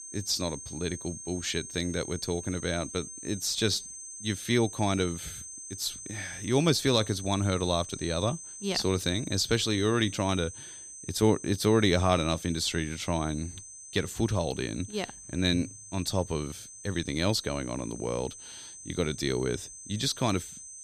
it's not a political bullshit thing that we're talking about, but it's just you feel kind of it's you almost feel like it's one hurdle after the other yeah. sort of thing. Especially you're already trying to it's or, it's already a hard enough industry to try and get a foothold in, yeah. And then on top of everything else going on in the world, you got to deal with you just kind of